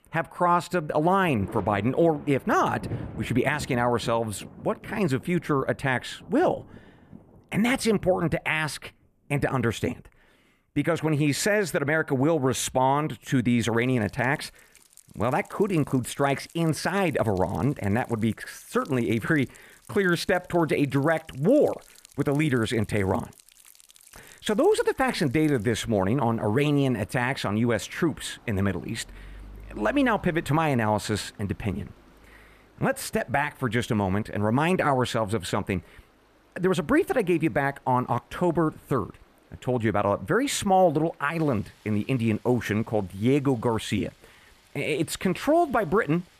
have crossed a line for Biden or if not, we should be asking ourselves what kinds of future attacks will. And that's important to ask and to understand. Because when he says that America will respond to these Iranian attacks, well, that could include strikes inside of Iran, and that would be certainly a very clear step towards a direct war with the leaders in Tehran. So, those are the facts and data this morning on Iranian attacks on U.S. troops in the Middle East. Let me now pivot to my analysis and opinion. Let's step back for just a moment and remind ourselves of something. There was a brief that I gave you back on October 3rd. I told you about a very small little island in the Indian Ocean called Diego Garcia. It's controlled by Britain,